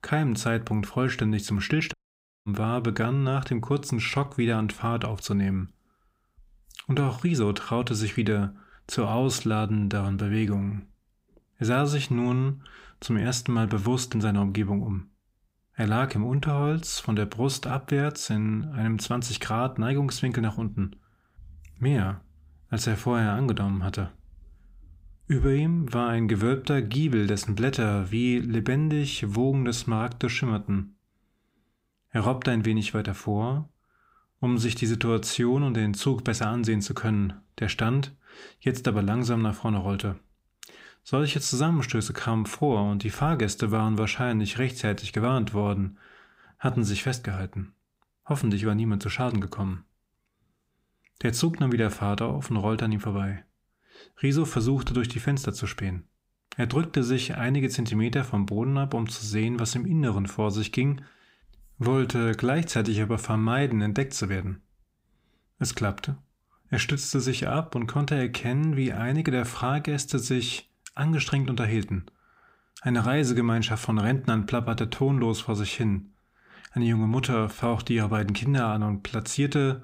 keinem Zeitpunkt vollständig zum Stillstand gekommen war, begann nach dem kurzen Schock wieder an Fahrt aufzunehmen. Und auch Riso traute sich wieder zur ausladenderen Bewegung. Er sah sich nun zum ersten Mal bewusst in seiner Umgebung um. Er lag im Unterholz von der Brust abwärts in einem 20-Grad-Neigungswinkel nach unten. Mehr, als er vorher angenommen hatte. Über ihm war ein gewölbter Giebel, dessen Blätter wie lebendig wogendes Smaragde schimmerten. Er robbte ein wenig weiter vor, um sich die Situation und den Zug besser ansehen zu können, der stand, jetzt aber langsam nach vorne rollte. Solche Zusammenstöße kamen vor und die Fahrgäste waren wahrscheinlich rechtzeitig gewarnt worden, hatten sich festgehalten. Hoffentlich war niemand zu Schaden gekommen. Der Zug nahm wieder Fahrt auf und rollte an ihm vorbei. Riso versuchte durch die Fenster zu spähen. Er drückte sich einige Zentimeter vom Boden ab, um zu sehen, was im Inneren vor sich ging, wollte gleichzeitig aber vermeiden, entdeckt zu werden. Es klappte. Er stützte sich ab und konnte erkennen, wie einige der Fahrgäste sich angestrengt unterhielten. Eine Reisegemeinschaft von Rentnern plapperte tonlos vor sich hin. Eine junge Mutter fauchte ihre beiden Kinder an und platzierte